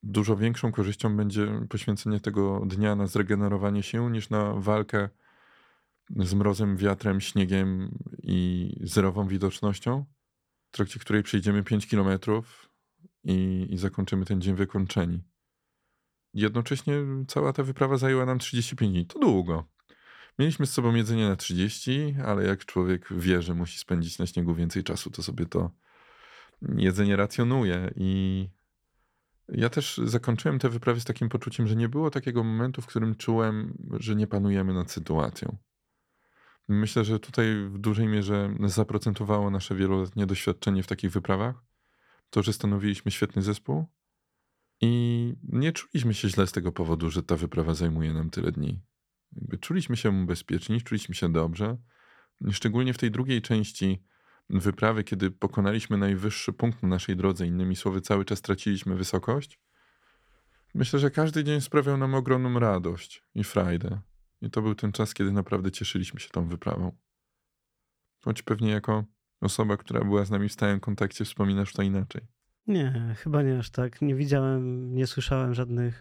dużo większą korzyścią będzie poświęcenie tego dnia na zregenerowanie się niż na walkę z mrozem, wiatrem, śniegiem i zerową widocznością, w trakcie której przejdziemy 5 kilometrów i zakończymy ten dzień wykończeni. I jednocześnie cała ta wyprawa zajęła nam 35 dni. To długo. Mieliśmy z sobą jedzenie na 30, ale jak człowiek wie, że musi spędzić na śniegu więcej czasu, to sobie to Jedzenie racjonuje, i ja też zakończyłem te wyprawy z takim poczuciem, że nie było takiego momentu, w którym czułem, że nie panujemy nad sytuacją. Myślę, że tutaj w dużej mierze zaprocentowało nasze wieloletnie doświadczenie w takich wyprawach to, że stanowiliśmy świetny zespół i nie czuliśmy się źle z tego powodu, że ta wyprawa zajmuje nam tyle dni. Czuliśmy się bezpieczni, czuliśmy się dobrze, szczególnie w tej drugiej części wyprawy, kiedy pokonaliśmy najwyższy punkt na naszej drodze, innymi słowy cały czas traciliśmy wysokość, myślę, że każdy dzień sprawiał nam ogromną radość i frajdę. I to był ten czas, kiedy naprawdę cieszyliśmy się tą wyprawą. Choć pewnie jako osoba, która była z nami w stałym kontakcie, wspominasz to inaczej. Nie, chyba nie aż tak. Nie widziałem, nie słyszałem żadnych